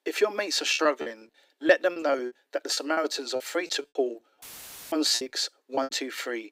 If your mates are struggling, let them know that the Samaritans are free to call. 116 123.